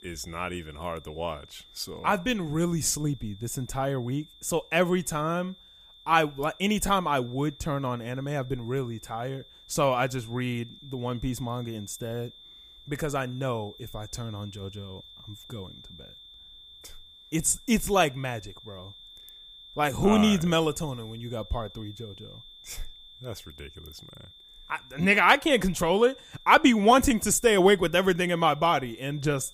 is not even hard to watch. So I've been really sleepy this entire week. So every time. I Anytime I would turn on anime, I've been really tired. So I just read the One Piece manga instead because I know if I turn on JoJo, I'm going to bed. It's it's like magic, bro. Like, who All needs right. melatonin when you got part three JoJo? That's ridiculous, man. I, nigga, I can't control it. I'd be wanting to stay awake with everything in my body and